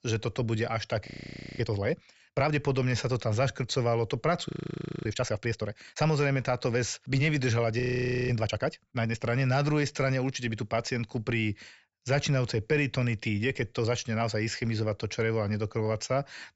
že toto bude až takéto zlé, pravdepodobne sa to tam zaškrcovalo, to pracuje v čase a v priestore. Samozrejme, táto ves by nevydržala deň-dva čakať, na jednej strane, na druhej strane určite by tú pacientku pri začínajúcej peritonity, kde keď to začne naozaj ischemizovať to črevo a nedokrvovať sa,